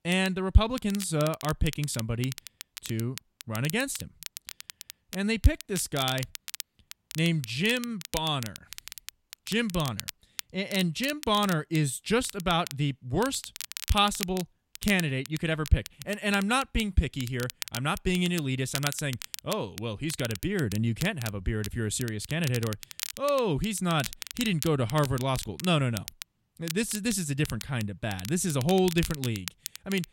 And the Republicans uh, are picking somebody to run against him. And they picked this guy named Jim Bonner. Jim Bonner. And Jim Bonner is just about the worst possible Candidate you could ever pick, and and I'm not being picky here. I'm not being an elitist. I'm not saying, oh well, he's got a beard, and you can't have a beard if you're a serious candidate, or, oh, he's not. He didn't go to Harvard Law School. No, no, no. This is this is a different kind of bad. This is a whole different league. I mean,